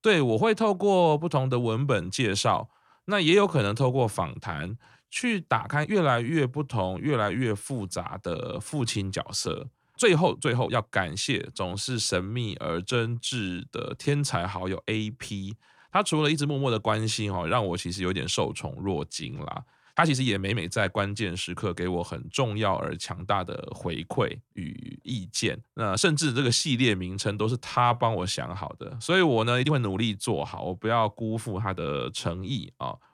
对我会透过不同的文本介绍，那也有可能透过访谈去打开越来越不同、越来越复杂的父亲角色。最后，最后要感谢总是神秘而真挚的天才好友 A P，他除了一直默默的关心哦，让我其实有点受宠若惊啦。他其实也每每在关键时刻给我很重要而强大的回馈与意见，那甚至这个系列名称都是他帮我想好的，所以我呢一定会努力做好，我不要辜负他的诚意啊、哦